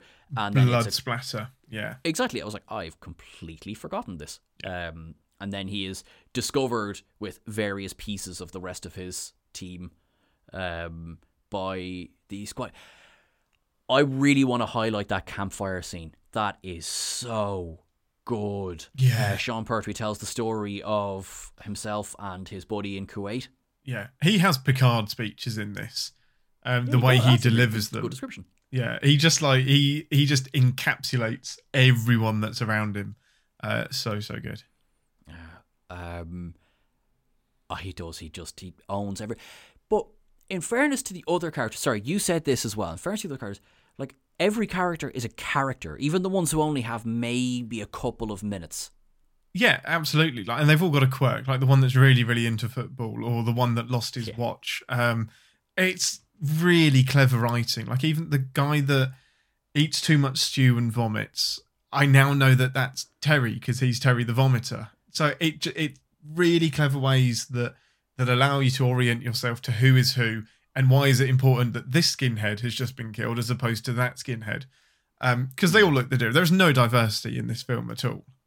and Blood then. Blood splatter. A... Yeah. Exactly. I was like, I've completely forgotten this. Yeah. Um, and then he is discovered with various pieces of the rest of his team um, by the squad. I really want to highlight that campfire scene. That is so good. Yeah, uh, Sean Pertwee tells the story of himself and his body in Kuwait. Yeah, he has Picard speeches in this. Um, yeah, the way he delivers good them. Good description. Yeah, he just like he he just encapsulates everyone that's around him. Uh, so so good. Um, oh, he does. He just he owns every. But in fairness to the other characters, sorry, you said this as well. In fairness to the characters, like every character is a character, even the ones who only have maybe a couple of minutes. Yeah, absolutely. Like, and they've all got a quirk. Like the one that's really, really into football, or the one that lost his yeah. watch. Um, it's really clever writing. Like even the guy that eats too much stew and vomits. I now know that that's Terry because he's Terry the vomiter. So it, it really clever ways that, that allow you to orient yourself to who is who and why is it important that this skinhead has just been killed as opposed to that skinhead. Because um, they all look the same. There's no diversity in this film at all.